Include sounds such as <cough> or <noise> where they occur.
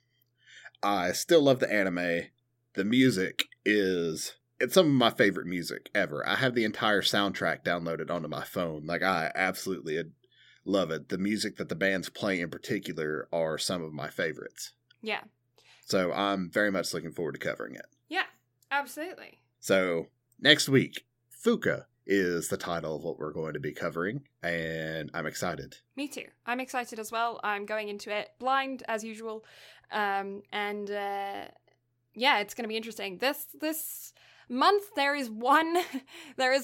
I still love the anime. The music is, it's some of my favorite music ever. I have the entire soundtrack downloaded onto my phone. Like, I absolutely love it. The music that the bands play in particular are some of my favorites. Yeah. So I'm very much looking forward to covering it. Yeah, absolutely. So next week, Fuka is the title of what we're going to be covering and I'm excited. Me too. I'm excited as well. I'm going into it blind as usual. Um and uh, yeah, it's going to be interesting. This this month there is one <laughs> there